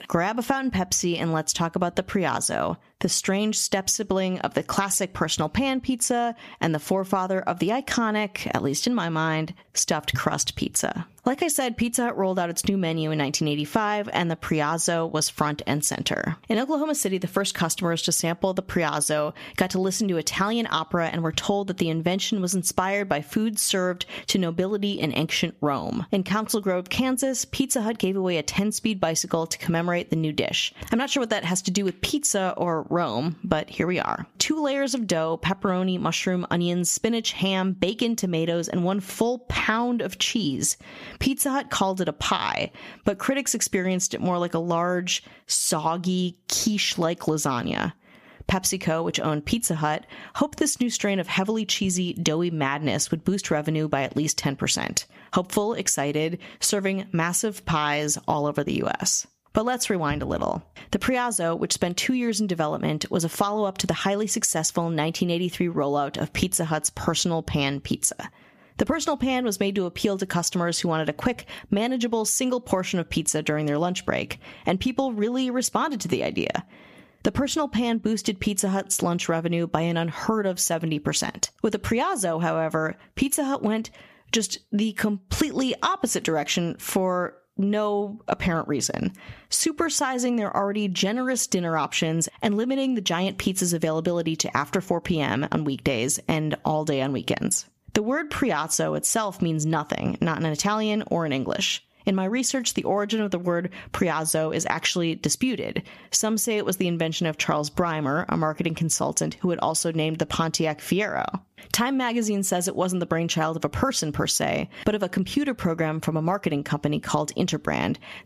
grab a fountain pepsi and let's talk about the priazzo the strange step sibling of the classic personal pan pizza, and the forefather of the iconic, at least in my mind, stuffed crust pizza. Like I said, Pizza Hut rolled out its new menu in 1985, and the priazzo was front and center. In Oklahoma City, the first customers to sample the priazzo got to listen to Italian opera and were told that the invention was inspired by food served to nobility in ancient Rome. In Council Grove, Kansas, Pizza Hut gave away a 10-speed bicycle to commemorate the new dish. I'm not sure what that has to do with pizza or Rome, but here we are. Two layers of dough, pepperoni, mushroom, onions, spinach, ham, bacon, tomatoes, and one full pound of cheese. Pizza Hut called it a pie, but critics experienced it more like a large, soggy, quiche like lasagna. PepsiCo, which owned Pizza Hut, hoped this new strain of heavily cheesy, doughy madness would boost revenue by at least 10%. Hopeful, excited, serving massive pies all over the US. But let's rewind a little. The Priazzo, which spent two years in development, was a follow up to the highly successful 1983 rollout of Pizza Hut's personal pan pizza. The personal pan was made to appeal to customers who wanted a quick, manageable, single portion of pizza during their lunch break, and people really responded to the idea. The personal pan boosted Pizza Hut's lunch revenue by an unheard of 70%. With a priazzo, however, Pizza Hut went just the completely opposite direction for no apparent reason, supersizing their already generous dinner options and limiting the giant pizza's availability to after 4pm on weekdays and all day on weekends. The word priazzo itself means nothing, not in Italian or in English. In my research the origin of the word Priazzo is actually disputed. Some say it was the invention of Charles Brimer, a marketing consultant who had also named the Pontiac Fiero. Time magazine says it wasn't the brainchild of a person per se, but of a computer program from a marketing company called Interbrand